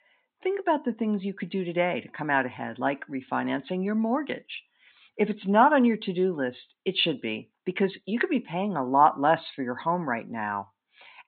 Think about the things you could do today to come out ahead, like refinancing your mortgage. If it's not on your to do list, it should be, because you could be paying a lot less for your home right now.